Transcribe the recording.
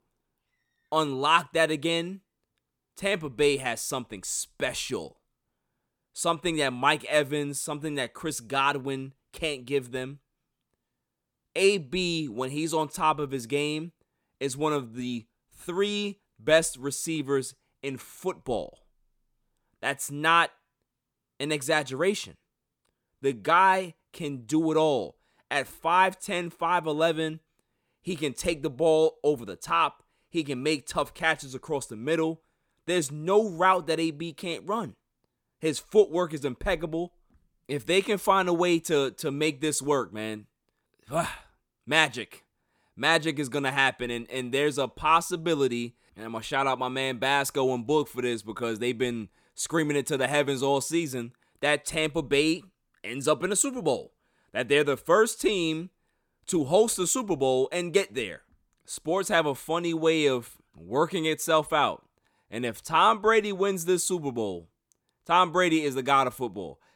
unlock that again, Tampa Bay has something special, something that Mike Evans, something that Chris Godwin can't give them. AB, when he's on top of his game, is one of the three best receivers in football. That's not an exaggeration. The guy can do it all. At 5'10, 5, 5'11, 5, he can take the ball over the top. He can make tough catches across the middle. There's no route that AB can't run. His footwork is impeccable. If they can find a way to to make this work, man, ugh, magic. Magic is going to happen. And, and there's a possibility. And I'm going to shout out my man Basco and Book for this because they've been. Screaming into the heavens all season that Tampa Bay ends up in the Super Bowl, that they're the first team to host the Super Bowl and get there. Sports have a funny way of working itself out. And if Tom Brady wins this Super Bowl, Tom Brady is the god of football.